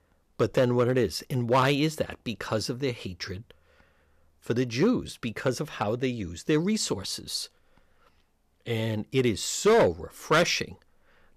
but then what it is. And why is that? Because of their hatred for the Jews, because of how they use their resources. And it is so refreshing.